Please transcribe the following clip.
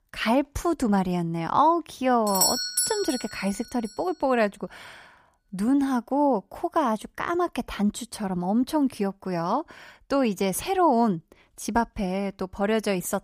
갈프 두 마리였네요. 어우, 귀여워. 어쩜 저렇게 갈색털이 뽀글뽀글해가지고, 눈하고 코가 아주 까맣게 단추처럼 엄청 귀엽고요. 또 이제 새로운 집 앞에 또 버려져